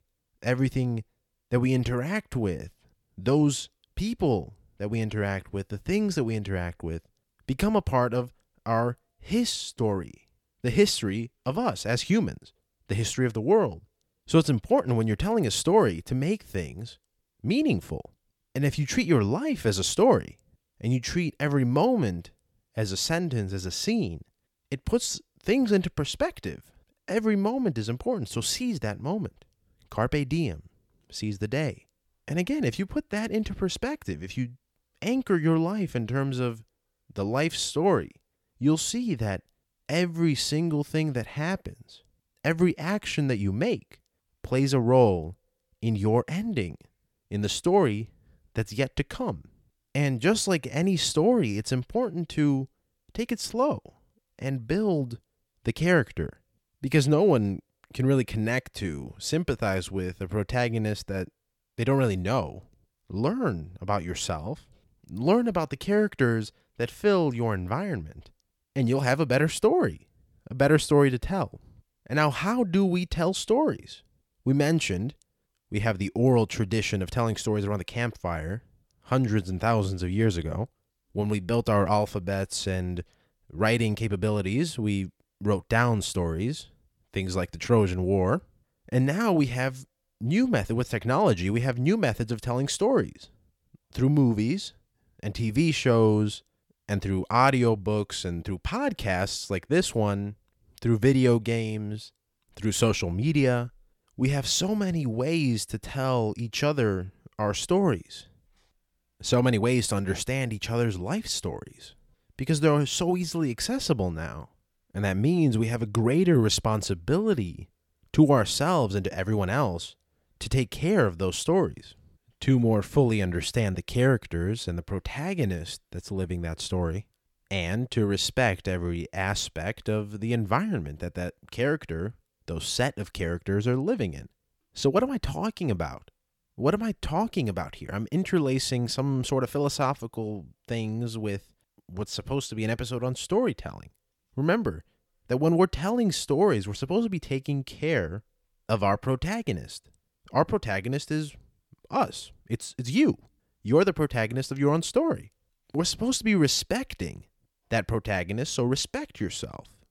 everything that we interact with, those people that we interact with, the things that we interact with become a part of our history, the history of us as humans, the history of the world. So it's important when you're telling a story to make things meaningful. And if you treat your life as a story and you treat every moment as a sentence, as a scene, it puts things into perspective. Every moment is important, so seize that moment. Carpe diem, seize the day. And again, if you put that into perspective, if you anchor your life in terms of the life story, you'll see that every single thing that happens, every action that you make, plays a role in your ending, in the story that's yet to come. And just like any story, it's important to take it slow and build the character because no one can really connect to, sympathize with a protagonist that they don't really know. Learn about yourself, learn about the characters that fill your environment, and you'll have a better story, a better story to tell. And now, how do we tell stories? We mentioned we have the oral tradition of telling stories around the campfire hundreds and thousands of years ago when we built our alphabets and writing capabilities we wrote down stories things like the trojan war and now we have new method with technology we have new methods of telling stories through movies and tv shows and through audiobooks and through podcasts like this one through video games through social media we have so many ways to tell each other our stories so many ways to understand each other's life stories because they're so easily accessible now. And that means we have a greater responsibility to ourselves and to everyone else to take care of those stories, to more fully understand the characters and the protagonist that's living that story, and to respect every aspect of the environment that that character, those set of characters, are living in. So, what am I talking about? What am I talking about here? I'm interlacing some sort of philosophical things with what's supposed to be an episode on storytelling. Remember that when we're telling stories, we're supposed to be taking care of our protagonist. Our protagonist is us, it's, it's you. You're the protagonist of your own story. We're supposed to be respecting that protagonist, so respect yourself.